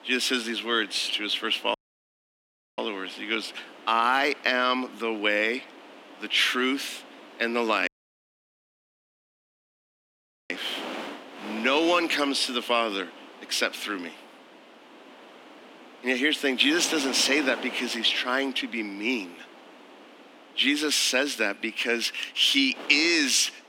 Jesus says these words to his first followers. He goes, I am the way, the truth, and the life. No one comes to the Father except through me. And yet here's the thing Jesus doesn't say that because he's trying to be mean. Jesus says that because he is